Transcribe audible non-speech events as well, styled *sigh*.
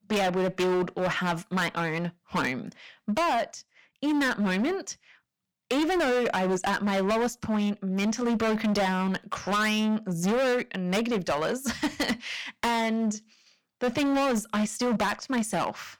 be able to build or have my own home. But in that moment, even though I was at my lowest point, mentally broken down, crying, zero negative dollars, *laughs* and the thing was, I still backed myself.